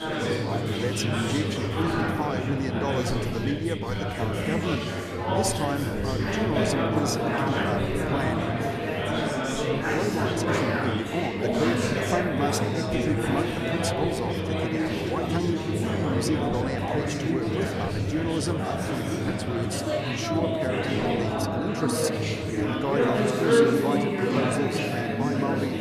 Now, that's an injection of $55 million into the media by the current government, and this time, Māori journalism is a key part of the plan. Guidelines issued early on declared that the fund must actively promote the principles of Te Tiriti o wa Waitangi, and New Zealand on Air pledged to work with Maori journalism to, in its words, ensure parity of needs and interests. And the guidelines also invited proposals made by Maori